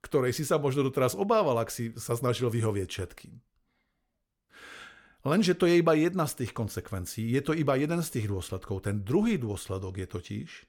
ktorej si sa možno doteraz obával, ak si sa snažil vyhovieť všetkým. Lenže to je iba jedna z tých konsekvencií, je to iba jeden z tých dôsledkov. Ten druhý dôsledok je totiž,